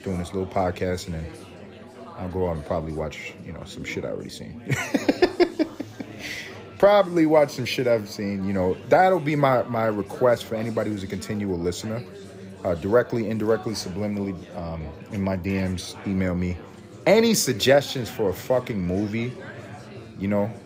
doing this little podcast. And then I'll go out and probably watch, you know, some shit I already seen. probably watch some shit I've seen. You know, that'll be my my request for anybody who's a continual listener. Uh, directly indirectly subliminally um, in my dms email me any suggestions for a fucking movie you know